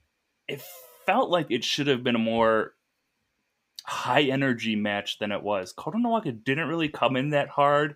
If Felt like it should have been a more high energy match than it was. Kotonowaka didn't really come in that hard.